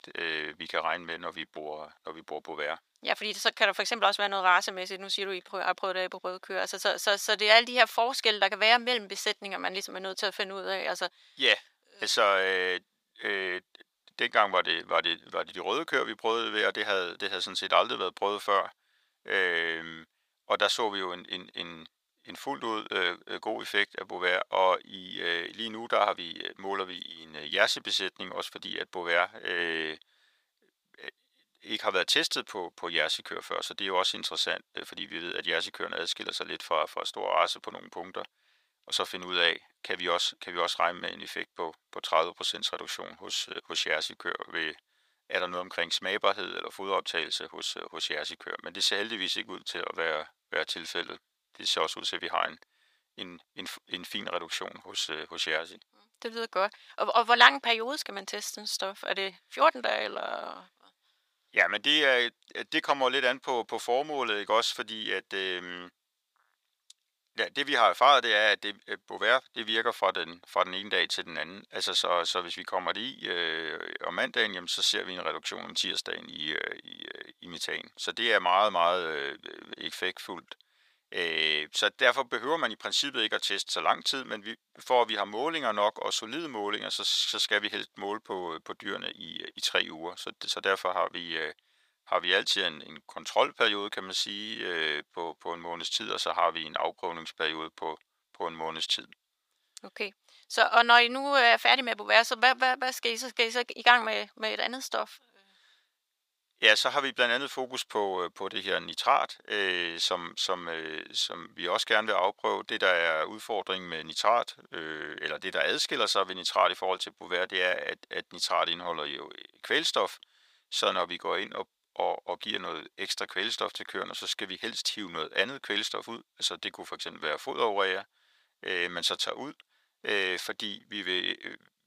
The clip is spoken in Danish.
øh, vi kan regne med, når vi bor, når vi bor på vær. Ja, fordi så kan der for eksempel også være noget racemæssigt. Nu siger du, I prøvede, at I har prøvet det på røde køer. Altså, så, så, så det er alle de her forskelle, der kan være mellem besætninger, man ligesom er nødt til at finde ud af. Ja, altså, yeah. altså øh, øh, dengang var det, var, det, var det de røde køer, vi prøvede ved, og det havde, det havde sådan set aldrig været prøvet før. Øh, og der så vi jo en, en, en en fuldt ud øh, god effekt af Bovær, og i, øh, lige nu der har vi, måler vi en øh, jersebesætning, også fordi at Bovær øh, øh, ikke har været testet på, på før, så det er jo også interessant, øh, fordi vi ved, at jersekøren adskiller sig lidt fra, fra stor race på nogle punkter, og så finde ud af, kan vi også, kan vi også regne med en effekt på, på 30% reduktion hos, hos ved er der noget omkring smagbarhed eller fodoptagelse hos, hos jeresikør. Men det ser heldigvis ikke ud til at være, være tilfældet det ser også ud til, at vi har en, en, en, fin reduktion hos, hos jeres. Det lyder godt. Og, og hvor lang periode skal man teste den stof? Er det 14 dage, eller...? Ja, men det, er, det kommer lidt an på, på formålet, ikke? også? Fordi at, øh, ja, det, vi har erfaret, det er, at det, Bovær, virker fra den, fra den ene dag til den anden. Altså, så, så, hvis vi kommer det i øh, om mandagen, jamen, så ser vi en reduktion om tirsdagen i, øh, i, øh, i, metan. Så det er meget, meget øh, effektfuldt. Så derfor behøver man i princippet ikke at teste så lang tid, men vi, for at vi har målinger nok og solide målinger, så, så skal vi helt måle på, på dyrene i, i tre uger. Så, så derfor har vi, har vi altid en, en kontrolperiode, kan man sige, på, på en måneds tid, og så har vi en afprøvningsperiode på, på en måneds tid. Okay. Så, og når I nu er færdige med at bevæge så, hvad, hvad, hvad I? så skal I så i gang med, med et andet stof? Ja, så har vi blandt andet fokus på på det her nitrat, øh, som, som, øh, som vi også gerne vil afprøve. Det, der er udfordringen med nitrat, øh, eller det, der adskiller sig ved nitrat i forhold til Bovær, det er, at at nitrat indeholder jo kvælstof, så når vi går ind og, og, og giver noget ekstra kvælstof til køerne, så skal vi helst hive noget andet kvælstof ud. Altså, det kunne fx være fodovræer, øh, man så tager ud, øh, fordi vi vil...